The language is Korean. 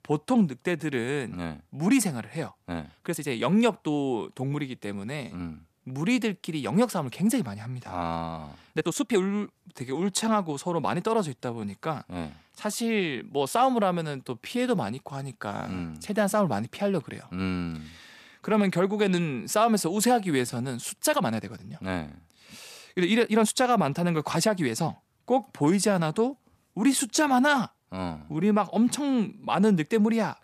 보통 늑대들은 네. 물이 생활을 해요 네. 그래서 이제 영역도 동물이기 때문에 물이들끼리 음. 영역 싸움을 굉장히 많이 합니다 그런데 아. 또 숲이 울, 되게 울창하고 서로 많이 떨어져 있다 보니까 네. 사실 뭐 싸움을 하면은 또 피해도 많이 있고 하니까 음. 최대한 싸움을 많이 피하려 그래요 음. 그러면 결국에는 싸움에서 우세하기 위해서는 숫자가 많아야 되거든요 네. 이래, 이런 숫자가 많다는 걸 과시하기 위해서 꼭 보이지 않아도 우리 숫자 많아. 어. 우리 막 엄청 많은 늑대